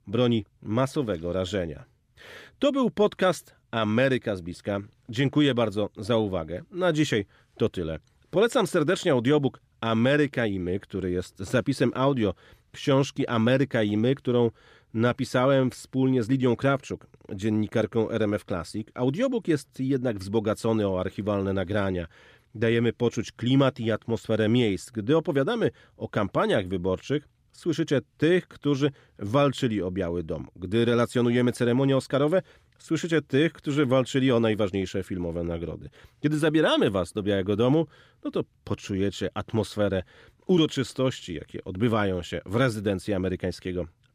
broni masowego rażenia. To był podcast Ameryka z Bliska. Dziękuję bardzo za uwagę. Na dzisiaj to tyle. Polecam serdecznie audiobook. Ameryka i my, który jest zapisem audio książki Ameryka i my, którą napisałem wspólnie z Lidią Krawczuk, dziennikarką RMF Classic. Audiobook jest jednak wzbogacony o archiwalne nagrania. Dajemy poczuć klimat i atmosferę miejsc, gdy opowiadamy o kampaniach wyborczych, słyszycie tych, którzy walczyli o biały dom. Gdy relacjonujemy ceremonie oscarowe, Słyszycie tych, którzy walczyli o najważniejsze filmowe nagrody. Kiedy zabieramy Was do Białego Domu, no to poczujecie atmosferę uroczystości, jakie odbywają się w rezydencji amerykańskiego